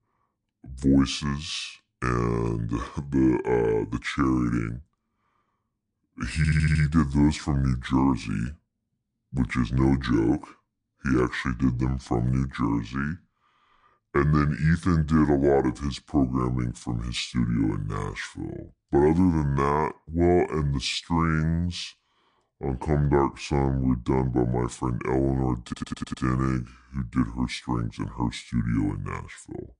"Voices" and the uh, the charioting. He did those from New Jersey, which is no joke. He actually did them from New Jersey, and then Ethan did a lot of his programming from his studio in Nashville. But other than that, well, and the strings. On Come Dark Sun, we were done by my friend Eleanor Denig, who did her strings in her studio in Nashville.